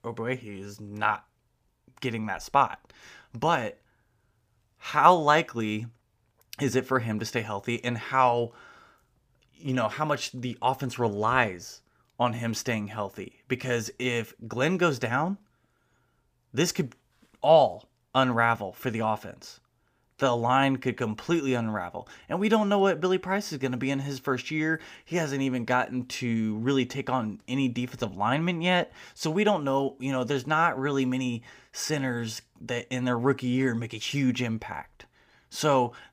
Oboehi oh is not getting that spot. But how likely is it for him to stay healthy and how you know how much the offense relies on him staying healthy because if glenn goes down this could all unravel for the offense the line could completely unravel. And we don't know what Billy Price is gonna be in his first year. He hasn't even gotten to really take on any defensive linemen yet. So we don't know. You know, there's not really many centers that in their rookie year make a huge impact. So